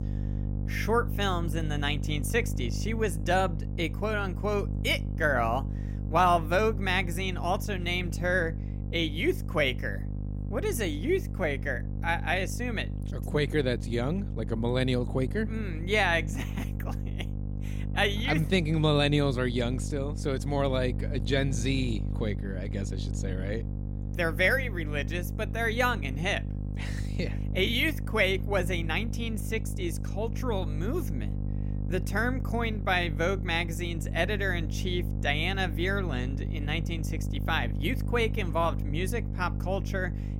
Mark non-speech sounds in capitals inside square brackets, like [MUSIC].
short films in the 1960s. She was dubbed a quote unquote it girl, while Vogue magazine also named her a youth Quaker. What is a youth Quaker? I I assume it. A Quaker that's young, like a millennial Quaker? Mm, Yeah, exactly. [LAUGHS] Youth- I'm thinking millennials are young still, so it's more like a Gen Z Quaker, I guess I should say, right? They're very religious, but they're young and hip. [LAUGHS] yeah. A youth quake was a 1960s cultural movement. The term coined by Vogue magazine's editor in chief, Diana Veerland, in 1965. Youth involved music, pop culture,